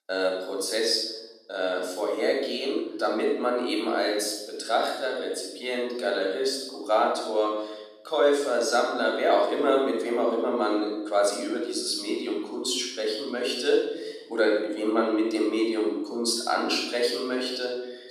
Prozess äh, vorhergehen, damit man eben als Betrachter, Rezipient, Galerist, Kurator, Käufer, Sammler, wer auch immer, mit wem auch immer man quasi über dieses Medium Kunst sprechen möchte oder wen man mit dem Medium Kunst ansprechen möchte.